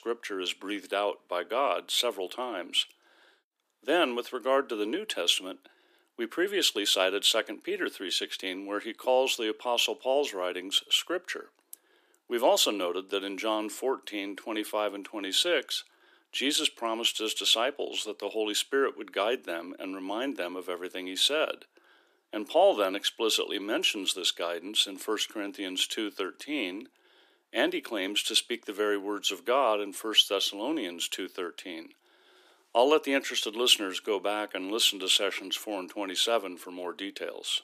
is breathed out by God several times. Then, with regard to the New Testament, we previously cited 2 Peter 3.16, where he calls the Apostle Paul's writings Scripture. We've also noted that in John 14:25 and 26, Jesus promised his disciples that the Holy Spirit would guide them and remind them of everything he said. And Paul then explicitly mentions this guidance in 1 Corinthians 2:13, and he claims to speak the very words of God in 1 Thessalonians 2:13. I'll let the interested listeners go back and listen to sessions 4 and 27 for more details.